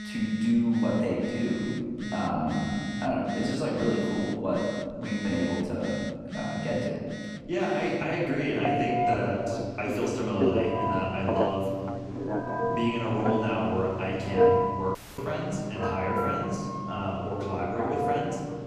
To do what they do, um, I don't know. It's just like really cool what we've been able to uh, get to. Yeah, I I agree, and I think that I feel similarly in that I love being in a role now where I can work with friends and hire friends um, or collaborate with friends